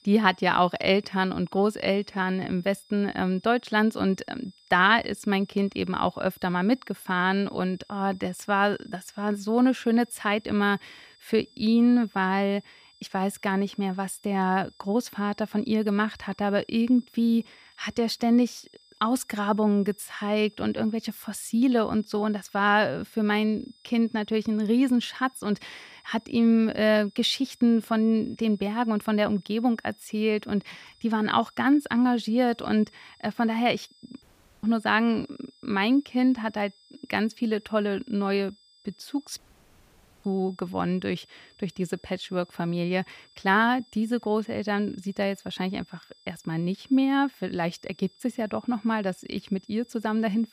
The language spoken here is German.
die hat ja auch Eltern und Großeltern im Westen ähm, Deutschlands und ähm, da ist mein Kind eben auch öfter mal mitgefahren und oh, das, war, das war so eine schöne Zeit immer für ihn, weil ich weiß gar nicht mehr, was der Großvater von ihr gemacht hat, aber irgendwie hat er ständig... Ausgrabungen gezeigt und irgendwelche Fossile und so. Und das war für mein Kind natürlich ein Riesenschatz und hat ihm äh, Geschichten von den Bergen und von der Umgebung erzählt. Und die waren auch ganz engagiert. Und äh, von daher, ich auch nur sagen, mein Kind hat halt ganz viele tolle neue Bezugspersonen dazu gewonnen durch, durch diese Patchwork-Familie. Klar, diese Großeltern sieht er jetzt wahrscheinlich einfach erstmal nicht mehr. Vielleicht ergibt es ja doch nochmal, dass ich mit ihr zusammen dahin